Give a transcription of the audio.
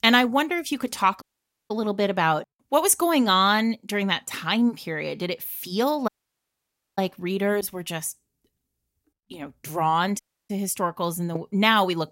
And I wonder if you could talk a little bit about what was going on during that time period. Did it feel like readers were just, you know, drawn to historicals. And now we look